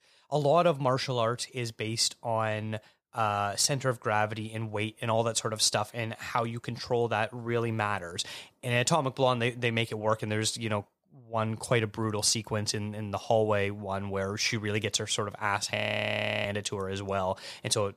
a lot of martial arts is based on uh, center of gravity and weight and all that sort of stuff, and how you control that really matters. And in Atomic Blonde, they, they make it work, and there's, you know, one quite a brutal sequence in, in the hallway one where she really gets her sort of ass handed to her as well. And so it,